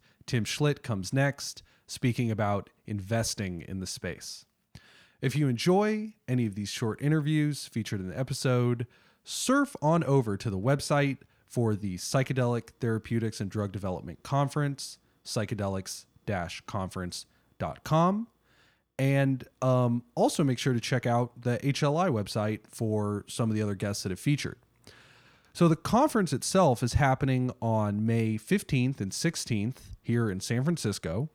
Tim Schlitt, comes next. Speaking about investing in the space. If you enjoy any of these short interviews featured in the episode, surf on over to the website for the Psychedelic Therapeutics and Drug Development Conference, psychedelics conference.com. And um, also make sure to check out the HLI website for some of the other guests that have featured. So, the conference itself is happening on May 15th and 16th here in San Francisco.